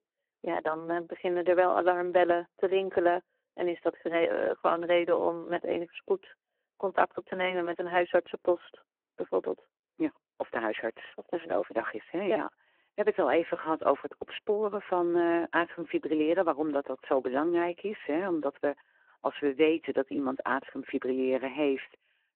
ja, dan uh, beginnen er wel alarmbellen te rinkelen. En is dat gere- uh, gewoon reden om met enige spoed contact op te nemen met een huisartsenpost, bijvoorbeeld? Ja, of de huisarts. Of de huisarts. Als het overdag is, hè? Ja. ja. We hebben het al even gehad over het opsporen van uh, atriumfibrilleren. Waarom dat, dat zo belangrijk is. Hè? Omdat we, als we weten dat iemand atriumfibrilleren heeft,